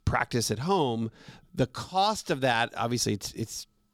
practice at home. The cost of that, obviously, it's it's